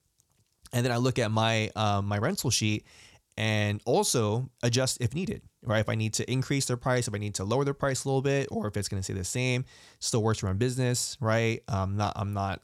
and then I look at my um, my rental sheet and also adjust if needed, right? If I need to increase their price, if I need to lower their price a little bit, or if it's going to stay the same, still works for my business, right? I'm not I'm not